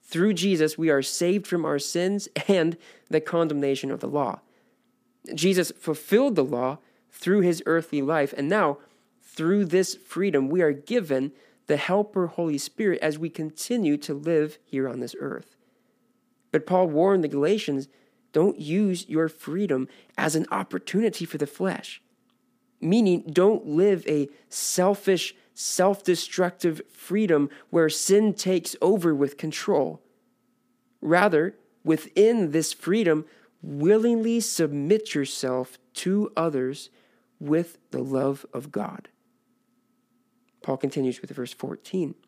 Through Jesus, we are saved from our sins and the condemnation of the law. Jesus fulfilled the law through his earthly life, and now through this freedom, we are given the Helper Holy Spirit as we continue to live here on this earth. But Paul warned the Galatians don't use your freedom as an opportunity for the flesh. Meaning, don't live a selfish, self destructive freedom where sin takes over with control. Rather, within this freedom, willingly submit yourself to others with the love of God. Paul continues with verse 14.